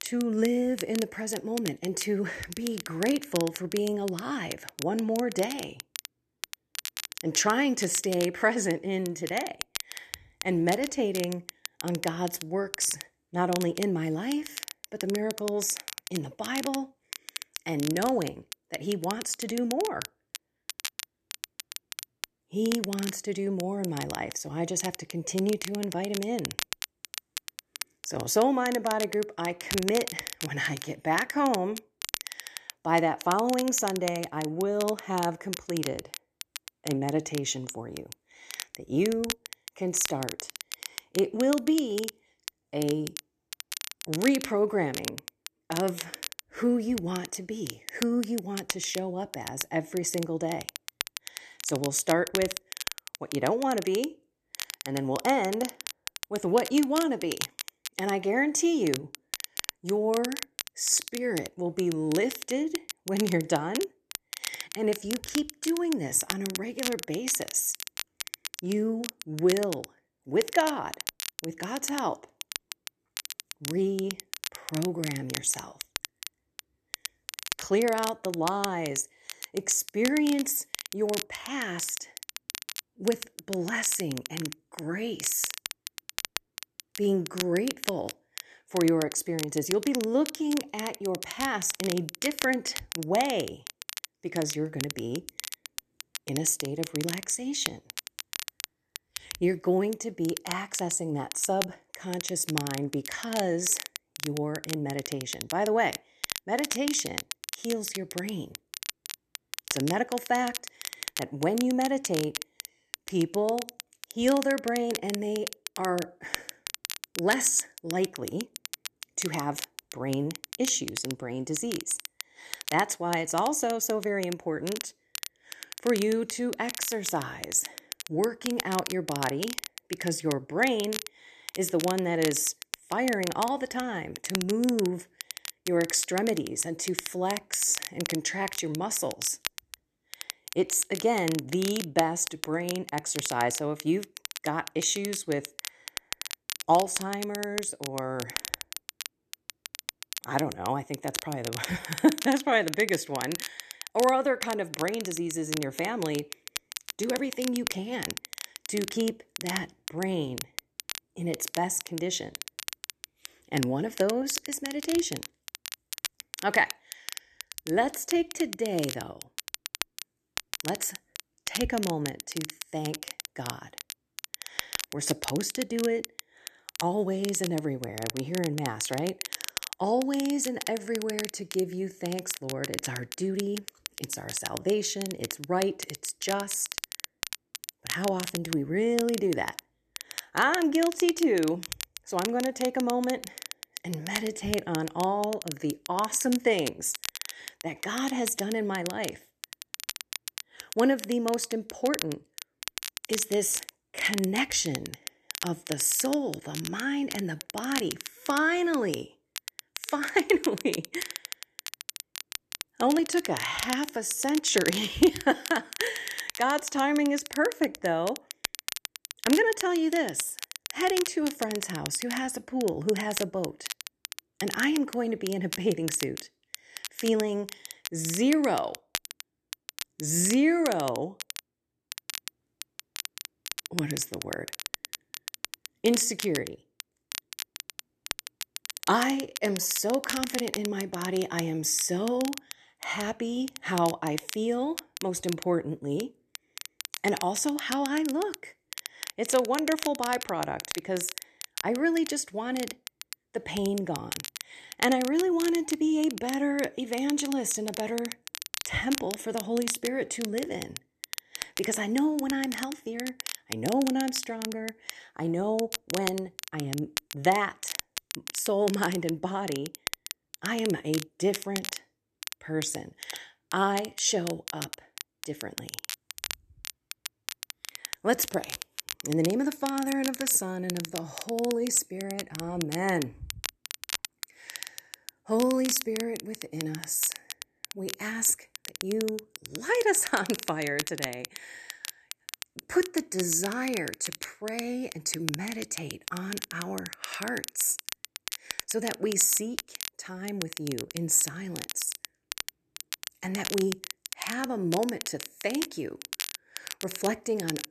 to live in the present moment and to be grateful for being alive one more day and trying to stay present in today and meditating on God's works not only in my life but the miracles in the Bible. And knowing that he wants to do more. He wants to do more in my life, so I just have to continue to invite him in. So, soul, mind, and body group, I commit when I get back home, by that following Sunday, I will have completed a meditation for you that you can start. It will be a reprogramming of. Who you want to be, who you want to show up as every single day. So we'll start with what you don't want to be, and then we'll end with what you want to be. And I guarantee you, your spirit will be lifted when you're done. And if you keep doing this on a regular basis, you will, with God, with God's help, reprogram yourself. Clear out the lies, experience your past with blessing and grace, being grateful for your experiences. You'll be looking at your past in a different way because you're going to be in a state of relaxation. You're going to be accessing that subconscious mind because you're in meditation. By the way, meditation. Heals your brain. It's a medical fact that when you meditate, people heal their brain and they are less likely to have brain issues and brain disease. That's why it's also so very important for you to exercise, working out your body because your brain is the one that is firing all the time to move your extremities and to flex and contract your muscles. It's again the best brain exercise. So if you've got issues with Alzheimer's or I don't know, I think that's probably the that's probably the biggest one or other kind of brain diseases in your family, do everything you can to keep that brain in its best condition. And one of those is meditation okay let's take today though let's take a moment to thank god we're supposed to do it always and everywhere we hear in mass right always and everywhere to give you thanks lord it's our duty it's our salvation it's right it's just but how often do we really do that i'm guilty too so i'm going to take a moment and meditate on all of the awesome things that God has done in my life. One of the most important is this connection of the soul, the mind, and the body. Finally, finally. I only took a half a century. God's timing is perfect, though. I'm gonna tell you this. Heading to a friend's house who has a pool, who has a boat, and I am going to be in a bathing suit, feeling zero, zero, what is the word? Insecurity. I am so confident in my body. I am so happy how I feel, most importantly, and also how I look. It's a wonderful byproduct because I really just wanted the pain gone. And I really wanted to be a better evangelist and a better temple for the Holy Spirit to live in. Because I know when I'm healthier, I know when I'm stronger, I know when I am that soul, mind, and body, I am a different person. I show up differently. Let's pray. In the name of the Father and of the Son and of the Holy Spirit, Amen. Holy Spirit within us, we ask that you light us on fire today. Put the desire to pray and to meditate on our hearts so that we seek time with you in silence and that we have a moment to thank you. Reflecting on